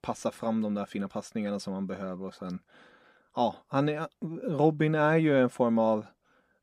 passar fram de där fina passningarna som man behöver. Och sen, ja, han är, Robin är ju en form av...